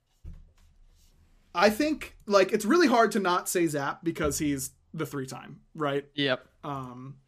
I think like it's really hard to not say Zap because he's the three time right. Yep. Um,